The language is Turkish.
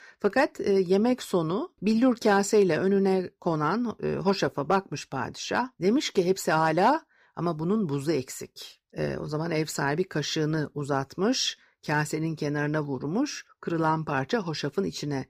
fakat e, yemek sonu billur kaseyle önüne konan e, hoşafa bakmış padişah demiş ki hepsi hala ama bunun buzu eksik e, o zaman ev sahibi kaşığını uzatmış kasenin kenarına vurmuş kırılan parça hoşafın içine